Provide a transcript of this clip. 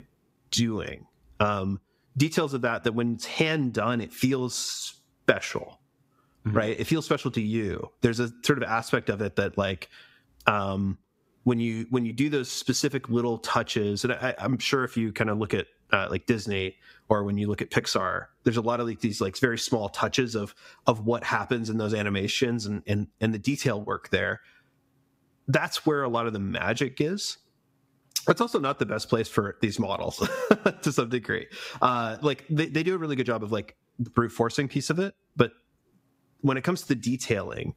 doing. Um, details of that that when it's hand done, it feels special. Mm-hmm. Right. It feels special to you. There's a sort of aspect of it that like um when you when you do those specific little touches, and I I'm sure if you kind of look at uh, like Disney or when you look at Pixar, there's a lot of like these like very small touches of of what happens in those animations and, and and the detail work there, that's where a lot of the magic is. It's also not the best place for these models to some degree. Uh, like they, they do a really good job of like the brute forcing piece of it, but when it comes to the detailing,